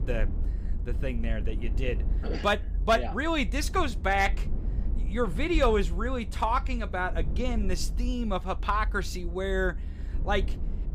the, the thing there that you did, but but yeah. really this goes back. Your video is really talking about again this theme of hypocrisy, where like